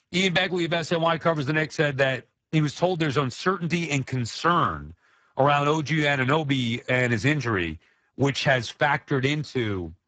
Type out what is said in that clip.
Ian Begley of SNY covers the Knicks, said that he was told there's uncertainty and concern around OG Ananobi and his injury, which has factored into